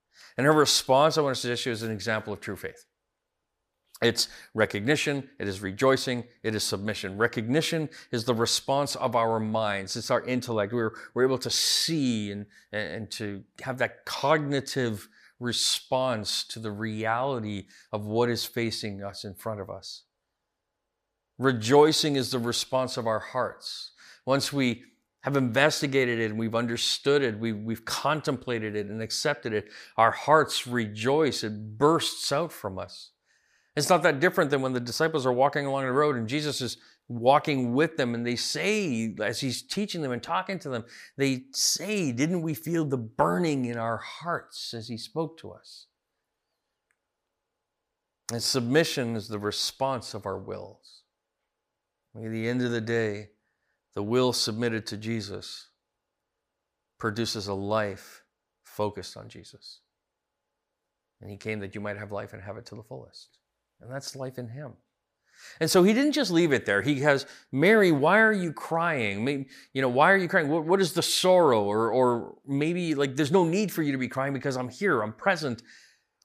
And her response, I want to suggest you, is an example of true faith. It's recognition, it is rejoicing, it is submission. Recognition is the response of our minds, it's our intellect. We're, we're able to see and, and to have that cognitive response to the reality of what is facing us in front of us. Rejoicing is the response of our hearts. Once we have investigated it and we've understood it, we've, we've contemplated it and accepted it, our hearts rejoice, it bursts out from us. It's not that different than when the disciples are walking along the road and Jesus is walking with them and they say, as he's teaching them and talking to them, they say, Didn't we feel the burning in our hearts as he spoke to us? And submission is the response of our wills. And at the end of the day, the will submitted to Jesus produces a life focused on Jesus. And he came that you might have life and have it to the fullest. And that's life in him. And so he didn't just leave it there. He has, Mary, why are you crying? Maybe, you know, why are you crying? What, what is the sorrow? Or, or maybe like there's no need for you to be crying because I'm here, I'm present.